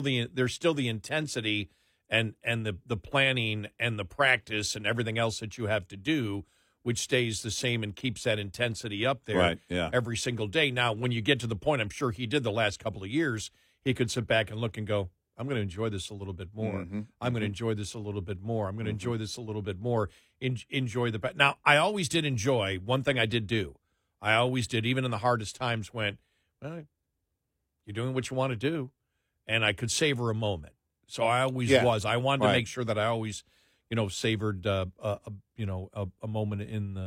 the there's still the intensity and, and the, the planning and the practice and everything else that you have to do, which stays the same and keeps that intensity up there right. yeah. every single day. Now, when you get to the point, I'm sure he did the last couple of years, he could sit back and look and go, I'm going to mm-hmm. mm-hmm. enjoy this a little bit more. I'm going to mm-hmm. enjoy this a little bit more. I'm going to enjoy this a little bit more. Enjoy the. Pa- now, I always did enjoy one thing I did do. I always did, even in the hardest times, went, well, right, you're doing what you want to do. And I could savor a moment. So I always yeah. was. I wanted right. to make sure that I always, you know, savored, uh, uh, you know, a, a moment in the,